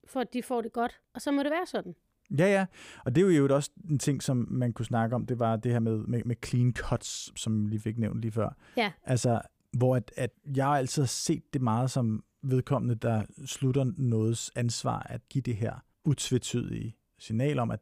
for at de får det godt, og så må det være sådan. Ja, ja, og det er jo også en ting, som man kunne snakke om, det var det her med, med, med clean cuts, som vi fik nævnt lige før. Ja. Altså, hvor at, at jeg altså set det meget som vedkommende der slutter noget ansvar at give det her utvetydige signal om at